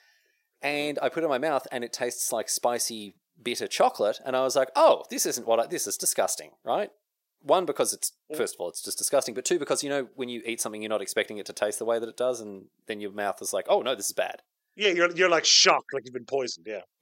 And I put it in my mouth and it tastes like spicy, bitter chocolate. And I was like, oh, this isn't what I, this is disgusting, right? One, because it's first of all, it's just disgusting. But two, because you know when you eat something you're not expecting it to taste the way that it does, and then your mouth is like, oh no, this is bad. Yeah, you're you're like shocked, like you've been poisoned, yeah.